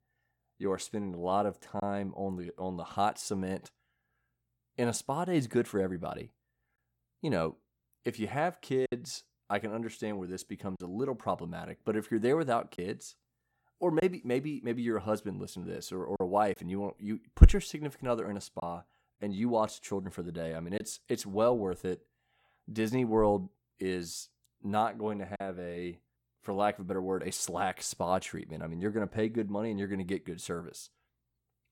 you are spending a lot of time on the on the hot cement and a spa day is good for everybody you know if you have kids I can understand where this becomes a little problematic but if you're there without kids or maybe maybe maybe you're a husband listening to this or or a wife and you want you put your significant other in a spa and you watch the children for the day I mean it's it's well worth it Disney World is not going to have a for lack of a better word, a slack spa treatment. I mean, you're going to pay good money and you're going to get good service.